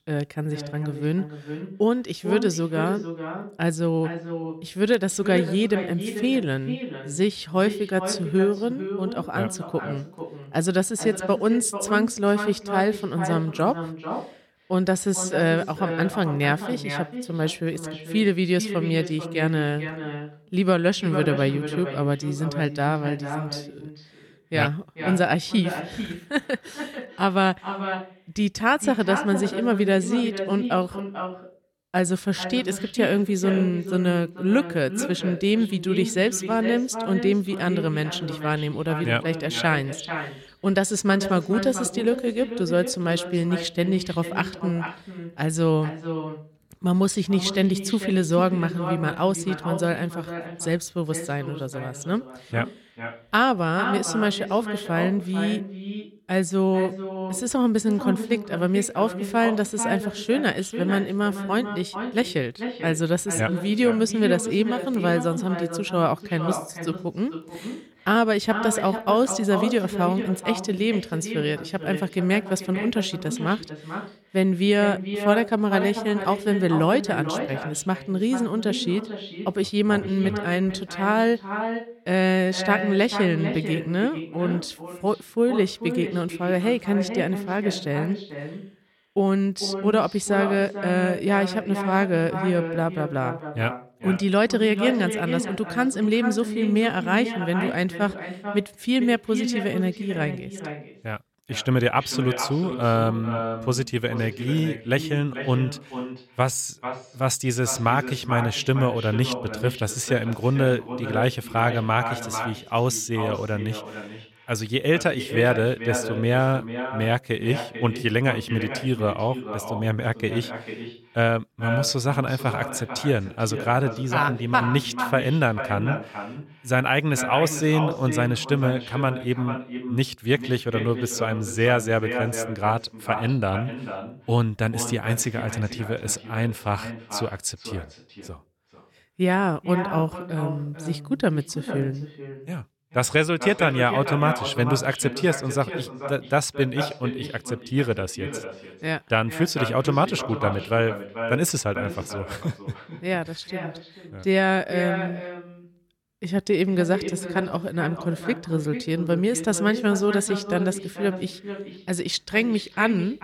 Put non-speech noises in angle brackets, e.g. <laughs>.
kann sich dran gewöhnen. und ich würde sogar, also ich würde das sogar jedem empfehlen, sich häufiger zu hören und auch ja. anzugucken. also das ist jetzt bei uns zwangsläufig teil von unserem job. und das ist äh, auch am anfang nervig. ich habe zum beispiel, es gibt viele videos von mir, die ich gerne lieber löschen würde bei youtube, aber die sind halt da, weil die sind äh, ja, ja unser Archiv <laughs> aber die Tatsache dass man sich immer wieder sieht und auch also versteht es gibt ja irgendwie so, ein, so eine Lücke zwischen dem wie du dich selbst wahrnimmst und dem wie andere Menschen dich wahrnehmen oder wie ja. du vielleicht erscheinst und das ist manchmal gut dass es die Lücke gibt du sollst zum Beispiel nicht ständig darauf achten also man muss sich nicht ständig zu viele Sorgen machen wie man aussieht man soll einfach selbstbewusst sein oder sowas ne ja aber mir ist zum Beispiel aufgefallen, wie, also es ist auch ein bisschen ein Konflikt, aber mir ist aufgefallen, dass es einfach schöner ist, wenn man immer freundlich lächelt. Also das ist, ja. im Video müssen wir das eh machen, weil sonst haben die Zuschauer auch keine Lust zu so gucken. Aber ich habe das auch aus dieser Videoerfahrung ins echte Leben transferiert. Ich habe einfach gemerkt, was für einen Unterschied das macht, wenn wir vor der Kamera lächeln, auch wenn wir Leute ansprechen. Es macht einen Unterschied, ob ich jemanden mit einem total … Starken Lächeln begegne und fröhlich begegne und frage, hey, kann ich dir eine Frage stellen? Und oder ob ich sage, äh, ja, ich habe eine Frage hier, bla bla bla. Ja. Und die Leute reagieren ganz anders. Und du kannst im Leben so viel mehr erreichen, wenn du einfach mit viel mehr positiver Energie reingehst. Ja, ich stimme dir absolut zu. Ähm, positive Energie, lächeln und was. Was dieses Mag ich meine Stimme oder nicht betrifft, das ist ja im Grunde die gleiche Frage, mag ich das, wie ich aussehe oder nicht. Also je älter ich werde, desto mehr merke ich und je länger ich meditiere auch, desto mehr merke ich, äh, man muss so Sachen einfach akzeptieren. Also gerade die Sachen, Ach. die man nicht verändern kann. Sein eigenes Aussehen und seine Stimme kann man eben nicht wirklich oder nur bis zu einem sehr, sehr begrenzten Grad verändern. Und dann ist die einzige Alternative es einfach zu akzeptieren. So. Ja und auch ähm, sich gut damit zu fühlen. Ja, das resultiert dann ja automatisch, wenn du es akzeptierst und sagst, ich, d- das bin ich und ich akzeptiere das jetzt. Ja. Dann fühlst du dich automatisch gut damit, weil dann ist es halt einfach so. <laughs> ja, das stimmt. Ja. Der, ähm, ich hatte eben gesagt, das kann auch in einem Konflikt resultieren. Bei mir ist das manchmal so, dass ich dann das Gefühl habe, ich, also ich streng mich an.